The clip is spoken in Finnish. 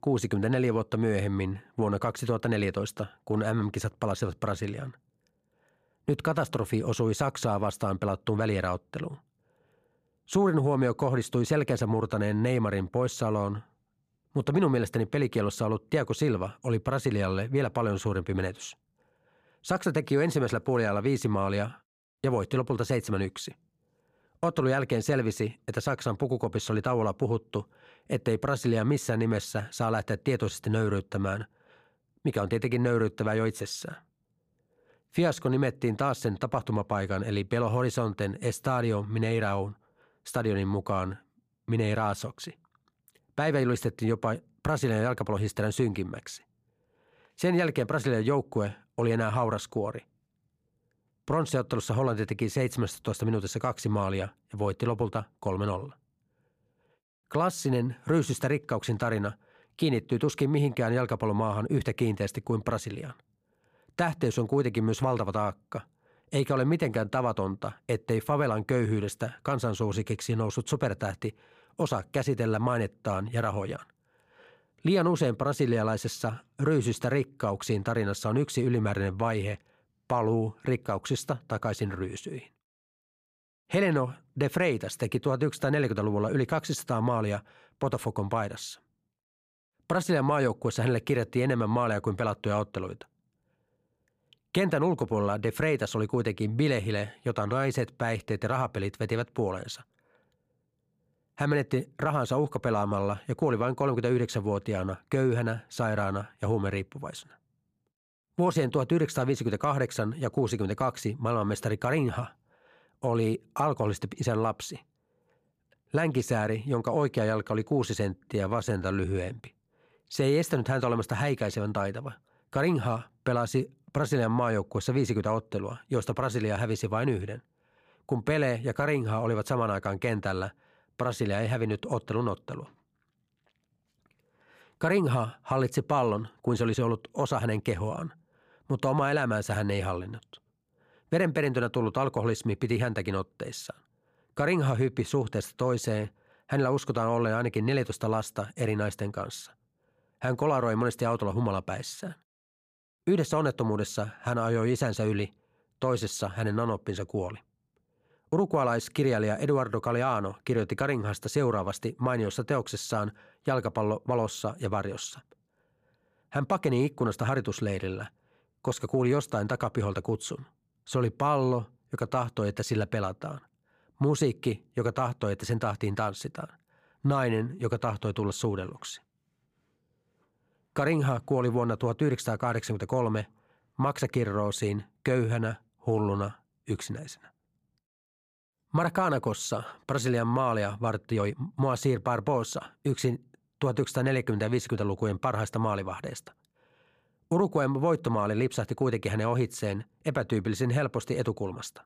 64 vuotta myöhemmin vuonna 2014, kun MM-kisat palasivat Brasiliaan nyt katastrofi osui Saksaa vastaan pelattuun välieraotteluun. Suurin huomio kohdistui selkänsä murtaneen Neymarin poissaoloon, mutta minun mielestäni pelikielossa ollut Tiago Silva oli Brasilialle vielä paljon suurempi menetys. Saksa teki jo ensimmäisellä puoliajalla viisi maalia ja voitti lopulta 7-1. Ottelun jälkeen selvisi, että Saksan pukukopissa oli tauolla puhuttu, ettei Brasilia missään nimessä saa lähteä tietoisesti nöyryyttämään, mikä on tietenkin nöyryyttävää jo itsessään. Fiasko nimettiin taas sen tapahtumapaikan eli Belo Horizonten Estadio Mineiraun stadionin mukaan Mineiraasoksi. Päivä julistettiin jopa Brasilian jalkapallohistorian synkimmäksi. Sen jälkeen Brasilian joukkue oli enää hauras kuori. Holland Hollanti teki 17 minuutissa kaksi maalia ja voitti lopulta 3-0. Klassinen ryysystä rikkauksin tarina kiinnittyy tuskin mihinkään jalkapallomaahan yhtä kiinteästi kuin Brasiliaan. Tähteys on kuitenkin myös valtava taakka, eikä ole mitenkään tavatonta, ettei favelan köyhyydestä kansansuosikeksi noussut supertähti osaa käsitellä mainettaan ja rahojaan. Liian usein brasilialaisessa ryysystä rikkauksiin tarinassa on yksi ylimääräinen vaihe, paluu rikkauksista takaisin ryysyihin. Heleno de Freitas teki 1940-luvulla yli 200 maalia Potofokon paidassa. Brasilian maajoukkueessa hänelle kirjattiin enemmän maalia kuin pelattuja otteluita. Kentän ulkopuolella De Freitas oli kuitenkin bilehile, jota naiset, päihteet ja rahapelit vetivät puoleensa. Hän menetti rahansa uhkapelaamalla ja kuoli vain 39-vuotiaana köyhänä, sairaana ja riippuvaisena. Vuosien 1958 ja 62 maailmanmestari Karinha oli alkoholista isän lapsi. Länkisääri, jonka oikea jalka oli kuusi senttiä vasenta lyhyempi. Se ei estänyt häntä olemasta häikäisevän taitava. Karinha pelasi Brasilian maajoukkuessa 50 ottelua, joista Brasilia hävisi vain yhden. Kun Pele ja Karinha olivat saman kentällä, Brasilia ei hävinnyt ottelun ottelua. Karinha hallitsi pallon, kuin se olisi ollut osa hänen kehoaan, mutta oma elämäänsä hän ei hallinnut. Verenperintönä tullut alkoholismi piti häntäkin otteissaan. Karinha hyppi suhteesta toiseen, hänellä uskotaan olleen ainakin 14 lasta eri naisten kanssa. Hän kolaroi monesti autolla humalapäissään. Yhdessä onnettomuudessa hän ajoi isänsä yli, toisessa hänen nanoppinsa kuoli. Urukualaiskirjailija Eduardo Galeano kirjoitti Karinghasta seuraavasti mainiossa teoksessaan Jalkapallo valossa ja varjossa. Hän pakeni ikkunasta haritusleirillä, koska kuuli jostain takapiholta kutsun. Se oli pallo, joka tahtoi, että sillä pelataan. Musiikki, joka tahtoi, että sen tahtiin tanssitaan. Nainen, joka tahtoi tulla suudelluksi. Karinha kuoli vuonna 1983 maksakirroosiin köyhänä, hulluna, yksinäisenä. Marakaanakossa Brasilian maalia vartioi Moasir Barbosa yksi 1940-50-lukujen parhaista maalivahdeista. Urukuen voittomaali lipsahti kuitenkin hänen ohitseen epätyypillisen helposti etukulmasta.